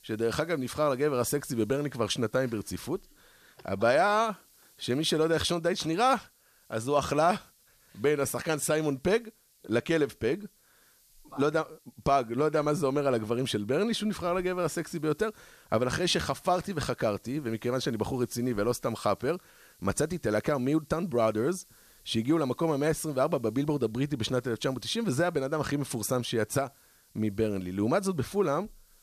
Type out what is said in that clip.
שדרך אגב נבחר לגבר הסקסי בברנלי כבר שנתיים ברציפות. הבעיה, שמי שלא יודע איך שון דייץ' נראה, אז הוא אכלה. בין השחקן סיימון פג לכלב פג. לא פג. פג. לא יודע מה זה אומר על הגברים של ברנלי, שהוא נבחר לגבר הסקסי ביותר, אבל אחרי שחפרתי וחקרתי, ומכיוון שאני בחור רציני ולא סתם חפר, מצאתי את הלהקה מיוטון ברודרס, שהגיעו למקום המאה ה-24 בבילבורד הבריטי בשנת 1990, וזה הבן אדם הכי מפורסם שיצא מברנלי. לעומת זאת, בפולהאם,